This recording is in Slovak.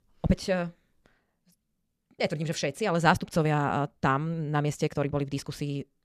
opäť netvrdím, ja že všetci, ale zástupcovia tam na mieste, ktorí boli v diskusii